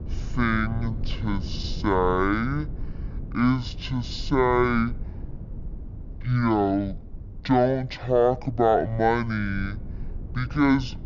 thing to say, is to say, you know, don't talk about money because